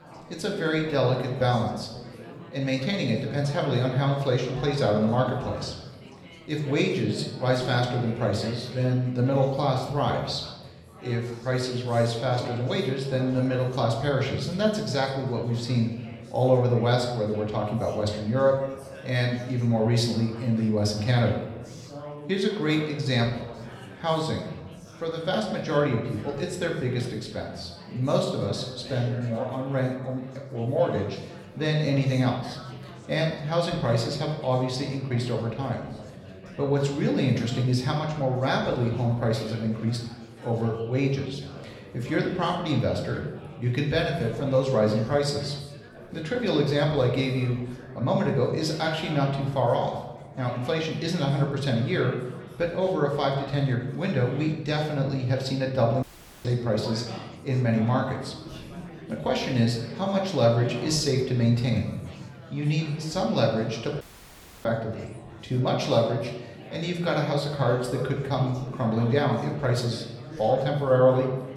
It's a very delicate balance, and maintaining it depends heavily on how inflation plays out in the marketplace. If wages rise faster than prices, then the middle class thrives. If prices rise faster than wages, then the middle class perishes, and that's exactly what we've seen. All over the West, whether we're talking about Western Europe and even more recently in the US and Canada. Here's a great example housing. For the vast majority of people, it's their biggest expense. Most of us spend more on rent or, or mortgage than anything else. And housing prices have obviously increased over time. But what's really interesting is how much more rapidly home prices have increased over wages. If you're the property investor, you can benefit from those rising prices. The trivial example I gave you a moment ago is actually not too far off. Now, inflation isn't 100% a year, but over a 5 to 10 year window, we definitely have seen a doubling estate prices in many markets. The question is how much leverage is safe to maintain? You need some leverage to play effectively. Too much leverage, and you've got a house of cards that could come crumbling down if prices fall temporarily,